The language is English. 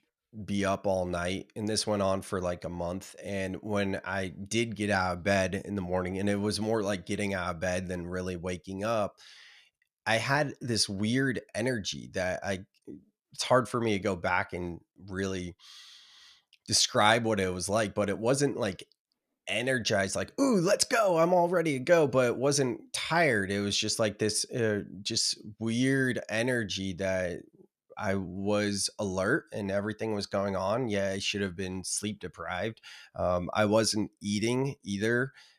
be up all night and this went on for like a month and when i did get out of bed in the morning and it was more like getting out of bed than really waking up I had this weird energy that I—it's hard for me to go back and really describe what it was like. But it wasn't like energized, like "Ooh, let's go! I'm all ready to go." But it wasn't tired. It was just like this—just uh, weird energy that I was alert and everything was going on. Yeah, I should have been sleep deprived. Um, I wasn't eating either,